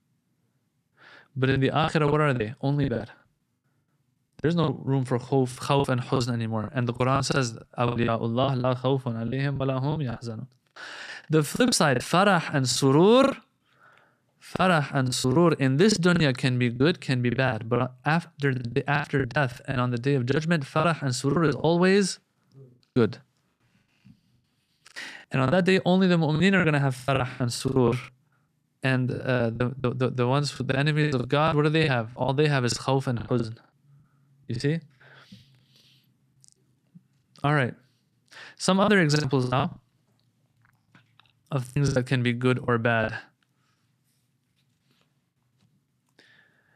But in the akhirah what are they? Only bad. There's no room for khawf and huzn anymore. And the Quran says, Awliyaullah, la the flip side farah and surur farah and surur in this dunya can be good can be bad but after the day, after death and on the day of judgment farah and surur is always good and on that day only the mumineen are going to have farah and surur and uh, the, the, the the ones who the enemies of god what do they have all they have is khawf and huzn you see all right some other examples now of things that can be good or bad